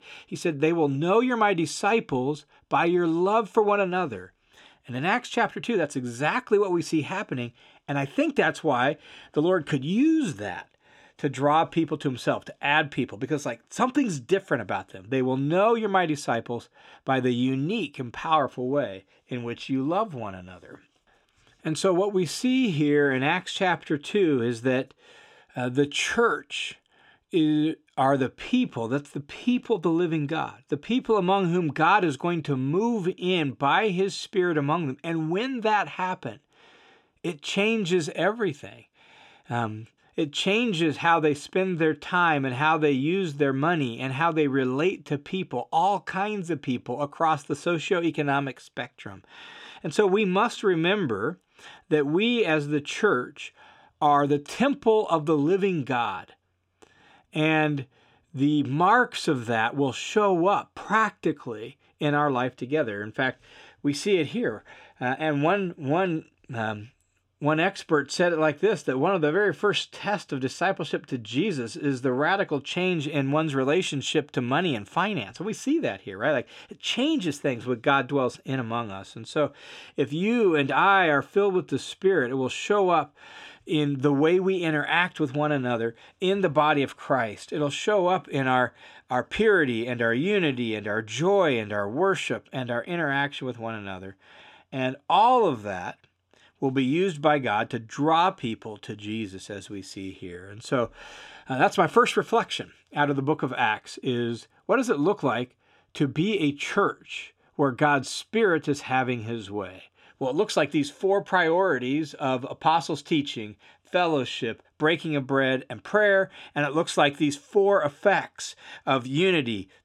he said they will know you're my disciples by your love for one another and in acts chapter 2 that's exactly what we see happening and i think that's why the lord could use that to draw people to himself to add people because like something's different about them they will know you're my disciples by the unique and powerful way in which you love one another and so what we see here in Acts chapter 2 is that uh, the church is, are the people, that's the people of the living God, the people among whom God is going to move in by his spirit among them. And when that happened, it changes everything. Um, it changes how they spend their time and how they use their money and how they relate to people, all kinds of people across the socioeconomic spectrum. And so we must remember that we as the church are the temple of the living god and the marks of that will show up practically in our life together in fact we see it here uh, and one one um, one expert said it like this that one of the very first tests of discipleship to jesus is the radical change in one's relationship to money and finance and we see that here right like it changes things when god dwells in among us and so if you and i are filled with the spirit it will show up in the way we interact with one another in the body of christ it'll show up in our our purity and our unity and our joy and our worship and our interaction with one another and all of that will be used by God to draw people to Jesus as we see here. And so uh, that's my first reflection out of the book of Acts is what does it look like to be a church where God's spirit is having his way? Well, it looks like these four priorities of apostles teaching, fellowship, breaking of bread and prayer and it looks like these four effects of unity,